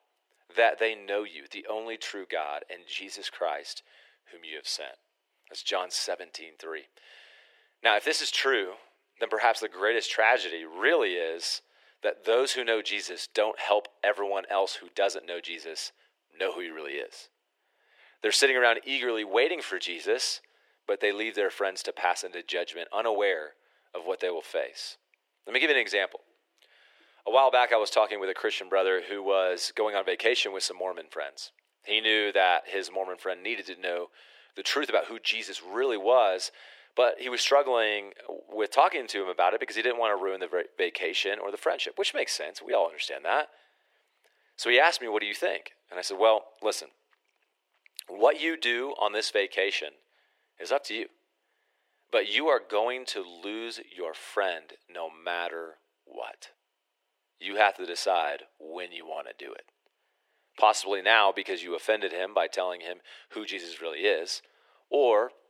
that they know you, the only true God, and Jesus Christ, whom you have sent. That's John 17, 3. Now, if this is true, then perhaps the greatest tragedy really is that those who know Jesus don't help everyone else who doesn't know Jesus know who he really is. They're sitting around eagerly waiting for Jesus, but they leave their friends to pass into judgment unaware. Of what they will face. Let me give you an example. A while back, I was talking with a Christian brother who was going on vacation with some Mormon friends. He knew that his Mormon friend needed to know the truth about who Jesus really was, but he was struggling with talking to him about it because he didn't want to ruin the vacation or the friendship, which makes sense. We all understand that. So he asked me, What do you think? And I said, Well, listen, what you do on this vacation is up to you. But you are going to lose your friend no matter what. You have to decide when you want to do it. Possibly now because you offended him by telling him who Jesus really is, or